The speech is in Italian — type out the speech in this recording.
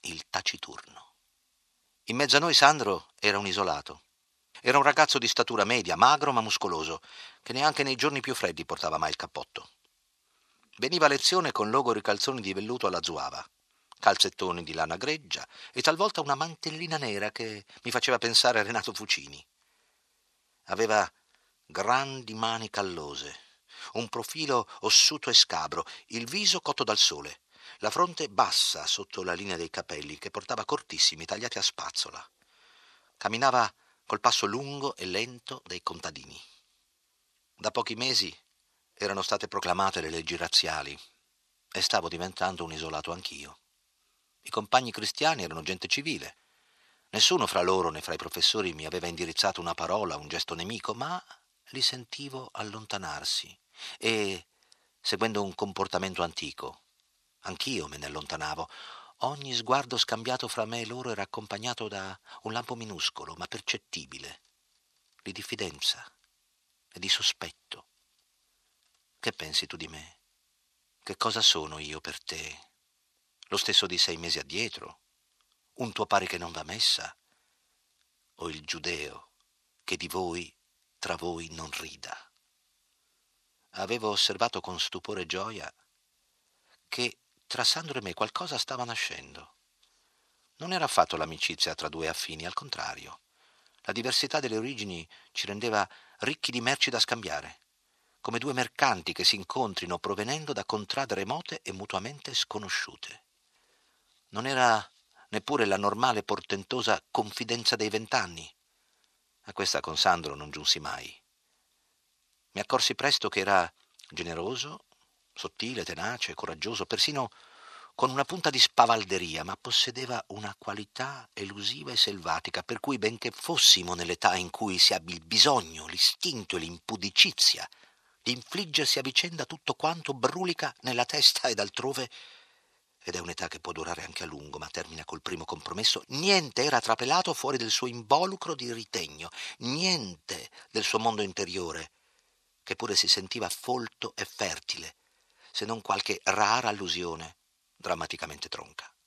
il taciturno in mezzo a noi Sandro era un isolato era un ragazzo di statura media magro ma muscoloso che neanche nei giorni più freddi portava mai il cappotto Veniva a lezione con logori calzoni di velluto alla zuava, calzettoni di lana greggia e talvolta una mantellina nera che mi faceva pensare a Renato Fucini. Aveva grandi mani callose, un profilo ossuto e scabro, il viso cotto dal sole, la fronte bassa sotto la linea dei capelli che portava cortissimi, tagliati a spazzola. Camminava col passo lungo e lento dei contadini. Da pochi mesi erano state proclamate le leggi razziali e stavo diventando un isolato anch'io. I compagni cristiani erano gente civile. Nessuno fra loro né fra i professori mi aveva indirizzato una parola, un gesto nemico, ma li sentivo allontanarsi e, seguendo un comportamento antico, anch'io me ne allontanavo. Ogni sguardo scambiato fra me e loro era accompagnato da un lampo minuscolo, ma percettibile, di diffidenza e di sospetto. Che pensi tu di me? Che cosa sono io per te? Lo stesso di sei mesi addietro? Un tuo pari che non va messa? O il giudeo che di voi, tra voi non rida? Avevo osservato con stupore e gioia che tra Sandro e me qualcosa stava nascendo. Non era affatto l'amicizia tra due affini, al contrario. La diversità delle origini ci rendeva ricchi di merci da scambiare. Come due mercanti che si incontrino provenendo da contrade remote e mutuamente sconosciute. Non era neppure la normale portentosa confidenza dei vent'anni. A questa con Sandro non giunsi mai. Mi accorsi presto che era generoso, sottile, tenace, coraggioso, persino con una punta di spavalderia. Ma possedeva una qualità elusiva e selvatica, per cui, benché fossimo nell'età in cui si abbia il bisogno, l'istinto e l'impudicizia, di infliggersi a vicenda tutto quanto brulica nella testa ed altrove ed è un'età che può durare anche a lungo ma termina col primo compromesso niente era trapelato fuori del suo involucro di ritegno niente del suo mondo interiore che pure si sentiva folto e fertile se non qualche rara allusione drammaticamente tronca